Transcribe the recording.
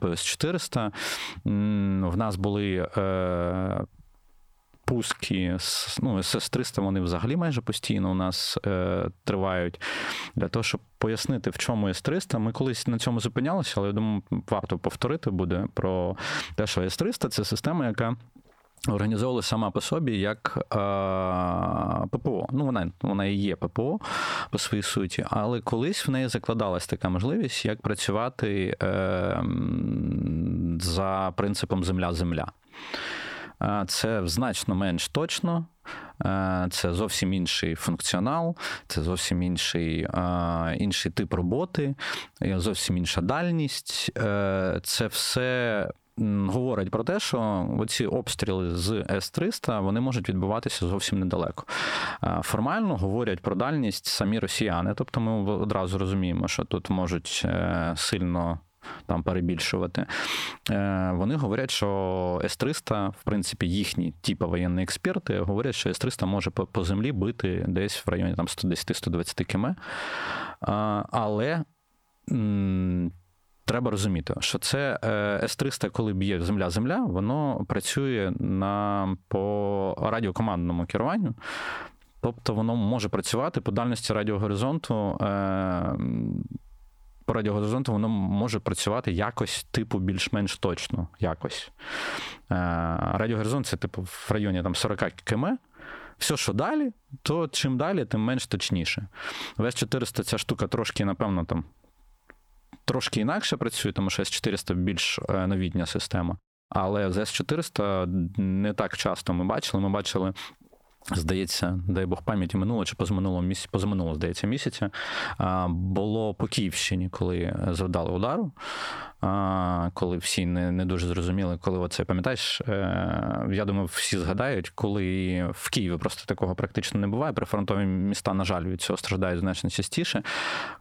с 400 В нас були пуски ну сс 300 вони взагалі майже постійно у нас тривають. Для того, щоб пояснити, в чому С-300, ми колись на цьому зупинялися, але я думаю, варто повторити буде про те, що ЕСТ-3ста – це система, яка організовувала сама по собі як ППО. Ну, вона, вона і є ППО по своїй суті, але колись в неї закладалася така можливість, як працювати е-м, за принципом Земля-Земля. Е-м, це значно менш точно. Це зовсім інший функціонал, це зовсім інший, інший тип роботи, зовсім інша дальність. Це все говорить про те, що ці обстріли з с 300 вони можуть відбуватися зовсім недалеко. Формально говорять про дальність самі росіяни, тобто ми одразу розуміємо, що тут можуть сильно. Там перебільшувати. Вони говорять, що с 300 в принципі, їхні ті воєнні експерти говорять, що с 300 може по землі бити десь в районі 110 120 км. Але м-м, треба розуміти, що це с 300 коли б'є земля-земля, воно працює на, по радіокомандному керуванню. Тобто воно може працювати по дальності радіогоризонту Гризонту. Е- по радіогоризонту воно може працювати якось, типу, більш-менш точно. якось. Радіогризонт це типу в районі там, 40 КМ. Все, що далі, то чим далі, тим менш точніше. с 400 ця штука трошки, напевно, там трошки інакше працює, тому що с 400 більш новітня система. Але з с 400 не так часто ми бачили. Ми бачили. Здається, дай Бог пам'яті, минуло чи позаминуло, місяці, здається, місяця було по Київщині, коли завдали удару, коли всі не дуже зрозуміли, коли оце пам'ятаєш, я думаю, всі згадають, коли в Києві просто такого практично не буває. Прифронтові міста, на жаль, від цього страждають значно частіше.